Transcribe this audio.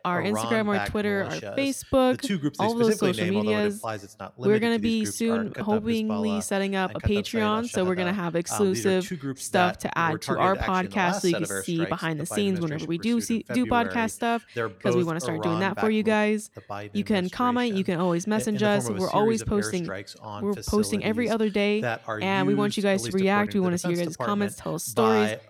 our Instagram, our Twitter, our Facebook, all of those social medias. We're gonna be soon hopingly setting up a Patreon. So we're gonna have exclusive stuff to add to our podcast so you can see behind the scenes whenever we do see do podcast stuff, because we want to start doing that for you guys. You can comment, you can always message us. We're always posting we're posting every other day and we want you guys to react. We want to see your guys' comments, tell us stories.